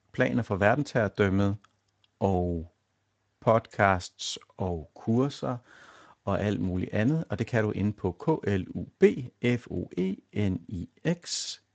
planer for verdensherredømmet og podcasts og kurser og alt muligt andet, og det kan du ind på